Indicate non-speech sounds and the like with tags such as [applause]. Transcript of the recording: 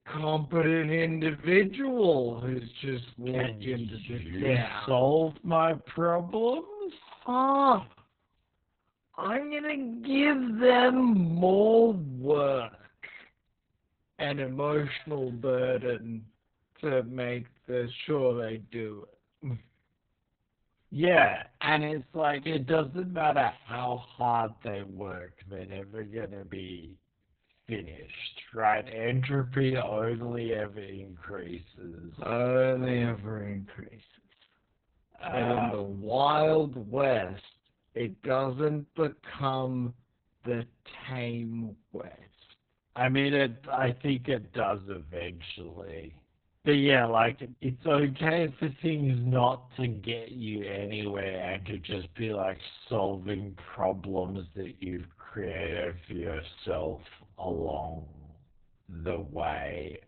competent individual who's just walked Can into you the Can to solve my problems huh. i'm going to give them more work and emotional burden to make the, sure they do it [laughs] yeah and it's like it doesn't matter how hard they work they're never going to be finished right entropy only ever increases only ever increases um, and in the wild west it doesn't become the tame west i mean it, i think it does eventually but yeah, like it's okay for things not to get you anywhere and to just be like solving problems that you've created for yourself along the way,